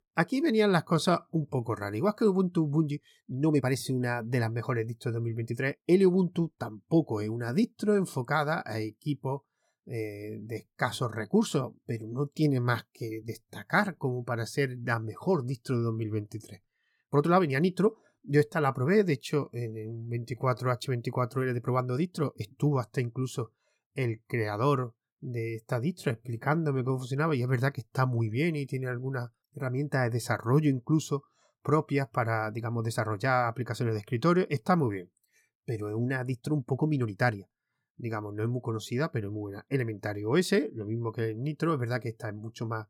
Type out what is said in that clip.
Aquí venían las cosas un poco raras. Igual que Ubuntu Bungie no me parece una de las mejores distros de 2023. El Ubuntu tampoco es una distro enfocada a equipos. Eh, de escasos recursos pero no tiene más que destacar como para ser la mejor distro de 2023 por otro lado venía Nitro yo esta la probé de hecho en 24H24L de probando distro estuvo hasta incluso el creador de esta distro explicándome cómo funcionaba y es verdad que está muy bien y tiene algunas herramientas de desarrollo incluso propias para digamos desarrollar aplicaciones de escritorio está muy bien pero es una distro un poco minoritaria Digamos, no es muy conocida, pero es muy buena. Elementario OS, lo mismo que Nitro. Es verdad que esta es mucho más,